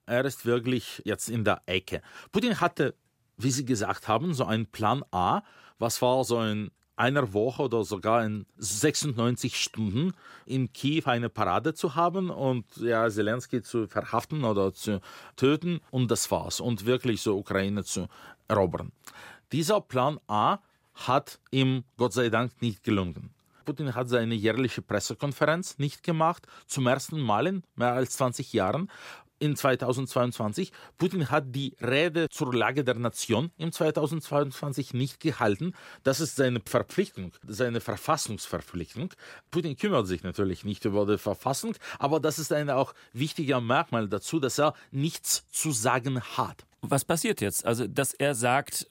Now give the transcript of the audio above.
Er ist wirklich jetzt in der Ecke. Putin hatte, wie Sie gesagt haben, so einen Plan A, was war so in einer Woche oder sogar in 96 Stunden in Kiew eine Parade zu haben und ja, Zelensky zu verhaften oder zu töten und das war's und wirklich so Ukraine zu erobern. Dieser Plan A hat ihm, Gott sei Dank, nicht gelungen. Putin hat seine jährliche Pressekonferenz nicht gemacht, zum ersten Mal in mehr als 20 Jahren, in 2022. Putin hat die Rede zur Lage der Nation im 2022 nicht gehalten. Das ist seine Verpflichtung, seine Verfassungsverpflichtung. Putin kümmert sich natürlich nicht über die Verfassung, aber das ist ein auch wichtiger Merkmal dazu, dass er nichts zu sagen hat. Was passiert jetzt? Also, dass er sagt,